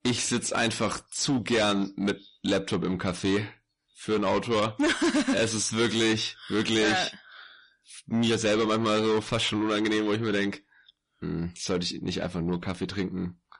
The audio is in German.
ich sitze einfach zu gern mit Laptop im Café für einen Autor. es ist wirklich, wirklich ja. mir selber manchmal so fast schon unangenehm, wo ich mir denke: hm, Sollte ich nicht einfach nur Kaffee trinken?